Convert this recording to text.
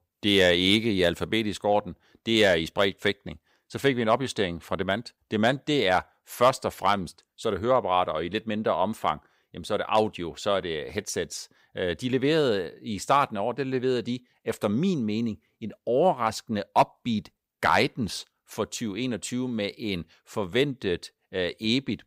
det er ikke i alfabetisk orden, det er i spredt fægtning. Så fik vi en opjustering fra Demant. Demand det er først og fremmest, så er det høreapparater og i lidt mindre omfang, jamen, så er det audio, så er det headsets. Øh, de leverede i starten af året, det leverede de efter min mening en overraskende opbit guidance for 2021 med en forventet øh, ebit